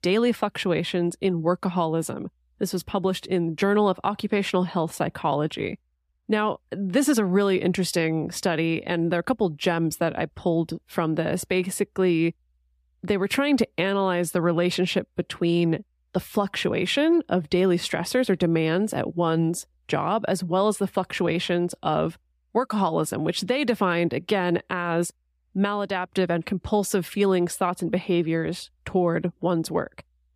daily fluctuations in workaholism." This was published in the Journal of Occupational Health Psychology. Now, this is a really interesting study, and there are a couple gems that I pulled from this, basically, they were trying to analyze the relationship between the fluctuation of daily stressors or demands at one's job, as well as the fluctuations of workaholism, which they defined again as maladaptive and compulsive feelings, thoughts and behaviors toward one's work.